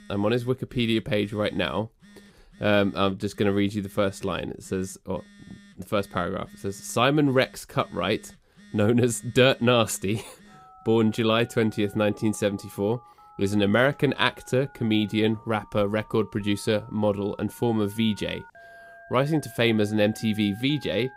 on his Wikipedia page right now. Um, I'm just going to read you the first line. It says. Oh, the first paragraph it says Simon Rex Cutright, known as Dirt Nasty, born July twentieth, nineteen seventy four, is an American actor, comedian, rapper, record producer, model, and former VJ. Rising to fame as an MTV VJ,